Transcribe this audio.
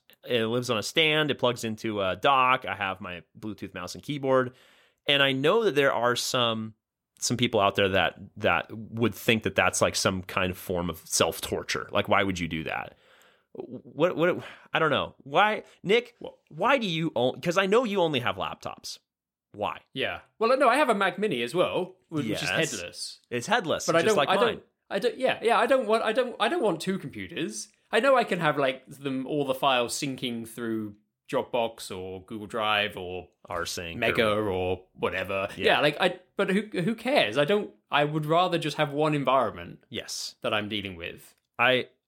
it lives on a stand it plugs into a dock i have my bluetooth mouse and keyboard and i know that there are some some people out there that that would think that that's like some kind of form of self-torture like why would you do that what what i don't know why nick why do you cuz i know you only have laptops why yeah well no i have a mac mini as well which yes. is headless it's headless but just like mine i don't, like I, don't mine. I don't yeah yeah i don't want i don't i don't want two computers i know i can have like them all the files syncing through dropbox or google drive or r sync or, or whatever yeah. yeah like i but who who cares i don't i would rather just have one environment yes that i'm dealing with i